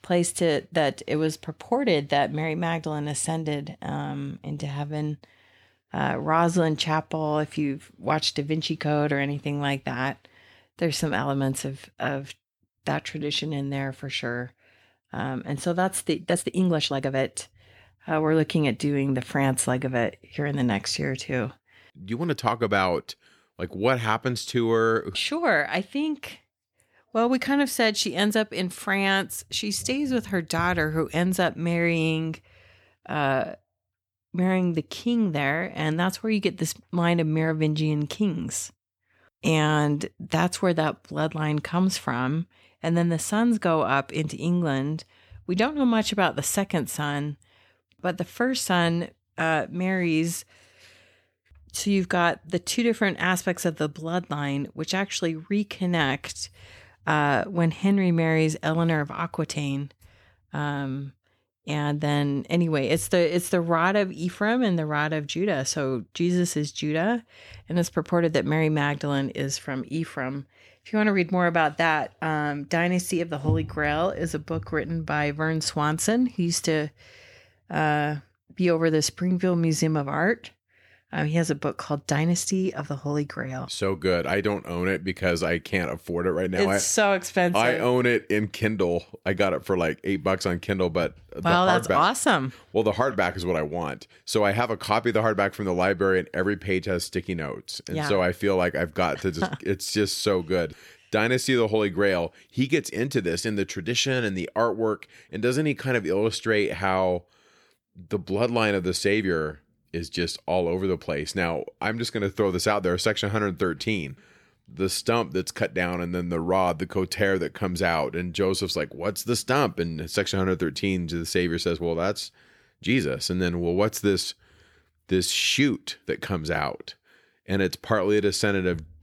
a place to, that it was purported that Mary Magdalene ascended um, into heaven. Uh, Rosalind Chapel, if you've watched Da Vinci Code or anything like that, there's some elements of. of that tradition in there for sure, um, and so that's the that's the English leg of it. Uh, we're looking at doing the France leg of it here in the next year or two. Do you want to talk about like what happens to her? Sure. I think. Well, we kind of said she ends up in France. She stays with her daughter, who ends up marrying, uh, marrying the king there, and that's where you get this line of Merovingian kings. And that's where that bloodline comes from. And then the sons go up into England. We don't know much about the second son, but the first son uh, marries. So you've got the two different aspects of the bloodline, which actually reconnect uh, when Henry marries Eleanor of Aquitaine. Um, and then, anyway, it's the, it's the rod of Ephraim and the rod of Judah. So, Jesus is Judah, and it's purported that Mary Magdalene is from Ephraim. If you want to read more about that, um, Dynasty of the Holy Grail is a book written by Vern Swanson. He used to uh, be over the Springfield Museum of Art. Um, he has a book called dynasty of the holy grail so good i don't own it because i can't afford it right now it's I, so expensive i own it in kindle i got it for like eight bucks on kindle but wow, the hardback, that's awesome well the hardback is what i want so i have a copy of the hardback from the library and every page has sticky notes and yeah. so i feel like i've got to just it's just so good dynasty of the holy grail he gets into this in the tradition and the artwork and doesn't he kind of illustrate how the bloodline of the savior is just all over the place now i'm just going to throw this out there section 113 the stump that's cut down and then the rod the koter that comes out and joseph's like what's the stump and section 113 the savior says well that's jesus and then well what's this this shoot that comes out and it's partly a descendant of